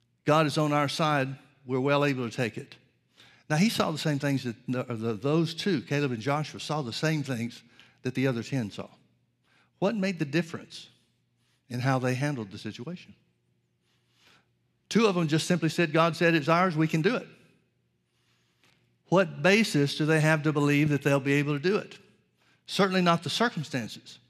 god is on our side we're well able to take it now he saw the same things that those two caleb and joshua saw the same things that the other ten saw what made the difference in how they handled the situation two of them just simply said god said it's ours we can do it what basis do they have to believe that they'll be able to do it certainly not the circumstances